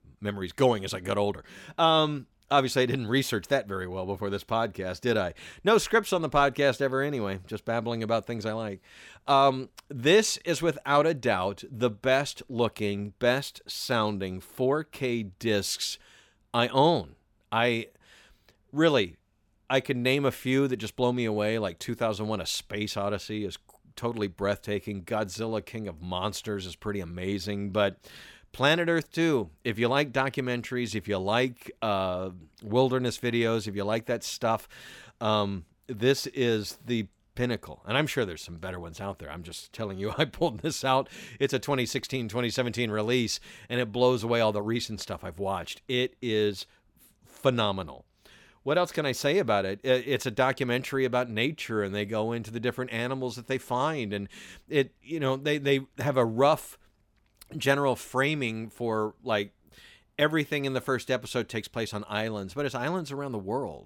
memory's going as I got older. Um, obviously, I didn't research that very well before this podcast, did I? No scripts on the podcast ever anyway, just babbling about things I like. Um, this is without a doubt the best looking, best sounding 4K discs I own. I really i can name a few that just blow me away like 2001 a space odyssey is totally breathtaking godzilla king of monsters is pretty amazing but planet earth 2 if you like documentaries if you like uh, wilderness videos if you like that stuff um, this is the pinnacle and i'm sure there's some better ones out there i'm just telling you i pulled this out it's a 2016 2017 release and it blows away all the recent stuff i've watched it is phenomenal what else can i say about it it's a documentary about nature and they go into the different animals that they find and it you know they, they have a rough general framing for like Everything in the first episode takes place on islands, but it's islands around the